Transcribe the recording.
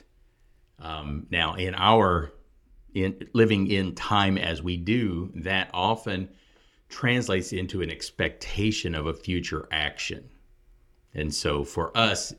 Um, now, in our in living in time as we do, that often translates into an expectation of a future action. And so, for us,